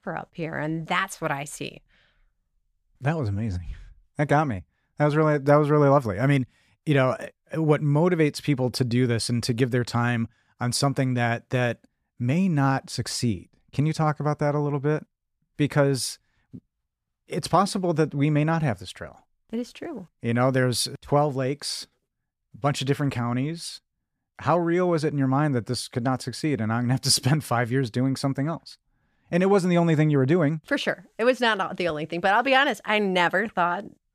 up here and that's what i see that was amazing that got me that was really that was really lovely i mean you know what motivates people to do this and to give their time on something that that may not succeed can you talk about that a little bit because it's possible that we may not have this trail it is true you know there's 12 lakes a bunch of different counties how real was it in your mind that this could not succeed and i'm gonna have to spend five years doing something else and it wasn't the only thing you were doing for sure it was not the only thing but i'll be honest i never thought